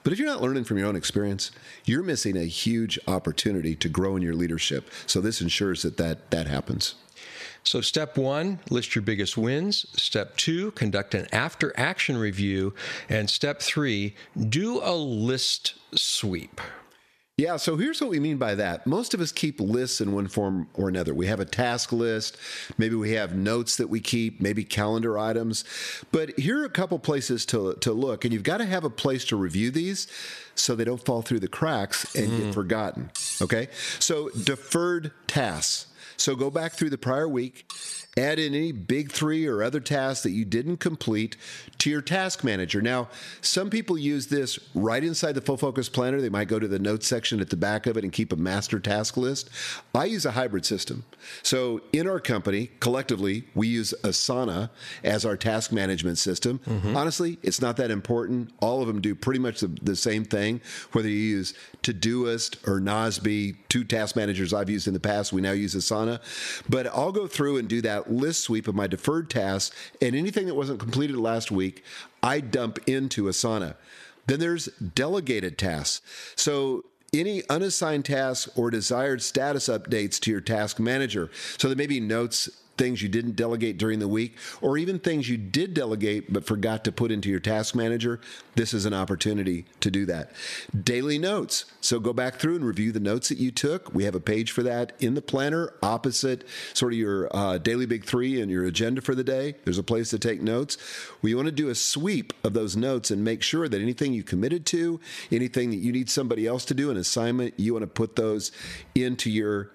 but if you're not learning from your own experience you're missing a huge opportunity to grow in your leadership so this ensures that that, that happens so step 1 list your biggest wins step 2 conduct an after action review and step 3 do a list sweep yeah, so here's what we mean by that. Most of us keep lists in one form or another. We have a task list. Maybe we have notes that we keep, maybe calendar items. But here are a couple places to, to look, and you've got to have a place to review these so they don't fall through the cracks and mm. get forgotten. Okay, so deferred tasks. So go back through the prior week, add in any big three or other tasks that you didn't complete to your task manager. Now, some people use this right inside the Full Focus Planner. They might go to the notes section at the back of it and keep a master task list. I use a hybrid system. So, in our company, collectively, we use Asana as our task management system. Mm-hmm. Honestly, it's not that important. All of them do pretty much the, the same thing, whether you use Todoist or Nosby, two task managers I've used in the past, we now use Asana. But I'll go through and do that list sweep of my deferred tasks and anything that wasn't completed last week. I dump into Asana. Then there's delegated tasks. So, any unassigned tasks or desired status updates to your task manager. So, there may be notes, things you didn't delegate during the week, or even things you did delegate but forgot to put into your task manager. This is an opportunity to do that. Daily notes. So, go back through and review the notes that you took. We have a page for that in the planner opposite sort of your uh, daily big three and your agenda for the day. There's a place to take notes. We want to do a sweep of those notes and make sure that anything you committed to, anything that you need somebody else to do, an assignment, you want to put those into your